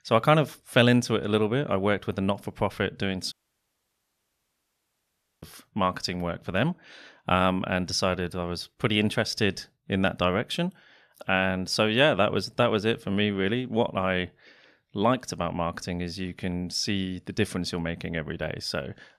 So I kind of fell into it a little bit. I worked with a not-for-profit doing some of marketing work for them, um, and decided I was pretty interested in that direction. And so yeah, that was that was it for me. Really, what I liked about marketing is you can see the difference you're making every day so